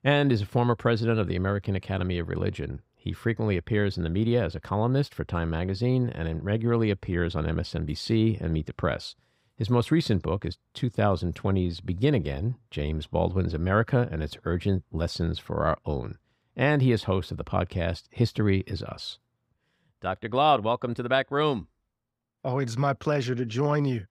and is a former president of the American Academy of Religion. He frequently appears in the media as a columnist for Time Magazine and then regularly appears on MSNBC and Meet the Press. His most recent book is 2020's Begin Again James Baldwin's America and Its Urgent Lessons for Our Own. And he is host of the podcast "History Is Us." Dr. Glaud, welcome to the back room. Oh, it's my pleasure to join you.